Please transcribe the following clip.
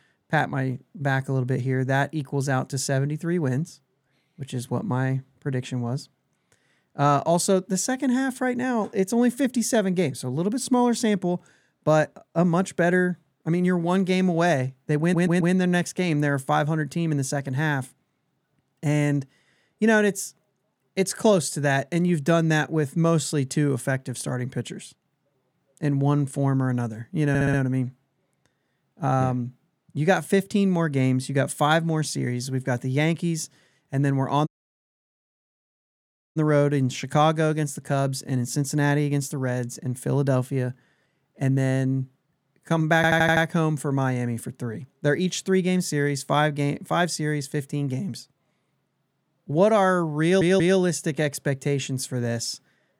Pat my back a little bit here. That equals out to seventy-three wins, which is what my prediction was. Uh, also, the second half right now, it's only fifty-seven games, so a little bit smaller sample, but a much better. I mean, you're one game away. They win their next game. They're a five-hundred team in the second half, and you know and it's it's close to that. And you've done that with mostly two effective starting pitchers, in one form or another. You know what I mean? Mm-hmm. Um. You got 15 more games. You got five more series. We've got the Yankees, and then we're on the road in Chicago against the Cubs, and in Cincinnati against the Reds, and Philadelphia, and then come back home for Miami for three. They're each three game series, five game five series, 15 games. What are realistic expectations for this?